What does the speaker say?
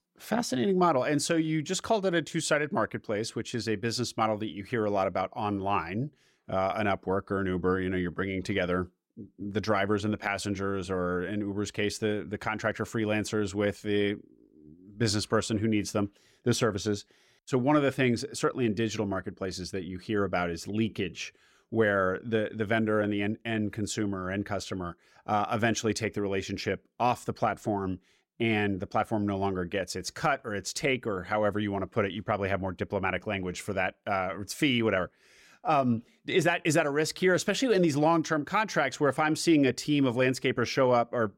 Fascinating model. And so you just called it a two sided marketplace, which is a business model that you hear a lot about online uh, an Upwork or an Uber. You know, you're bringing together the drivers and the passengers, or in Uber's case, the, the contractor freelancers with the business person who needs them, the services. So, one of the things, certainly in digital marketplaces, that you hear about is leakage. Where the the vendor and the end, end consumer and customer uh, eventually take the relationship off the platform, and the platform no longer gets its cut or its take or however you want to put it, you probably have more diplomatic language for that. Uh, or its fee, whatever. Um, is that is that a risk here, especially in these long term contracts, where if I'm seeing a team of landscapers show up, or